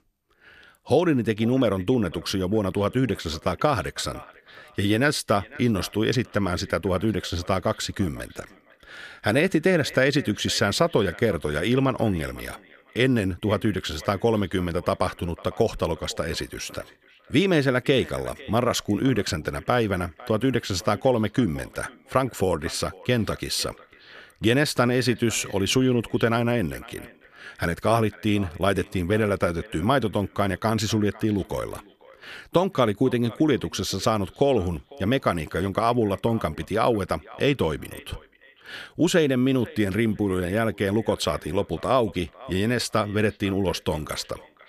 Houdini teki numeron tunnetuksi jo vuonna 1908 ja jenestä innostui esittämään sitä 1920. Hän ehti tehdä sitä esityksissään satoja kertoja ilman ongelmia ennen 1930 tapahtunutta kohtalokasta esitystä. Viimeisellä keikalla, marraskuun yhdeksäntenä päivänä 1930, Frankfurtissa, Kentakissa, Genestan esitys oli sujunut kuten aina ennenkin. Hänet kahlittiin, laitettiin vedellä täytettyyn maitotonkkaan ja kansi suljettiin lukoilla. Tonkka oli kuitenkin kuljetuksessa saanut kolhun ja mekaniikka, jonka avulla tonkan piti aueta, ei toiminut. Useiden minuuttien rimpulujen jälkeen lukot saatiin lopulta auki ja Genesta vedettiin ulos tonkasta.